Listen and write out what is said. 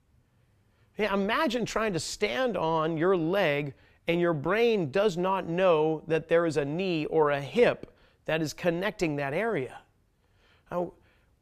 Yeah, imagine trying to stand on your leg and your brain does not know that there is a knee or a hip that is connecting that area now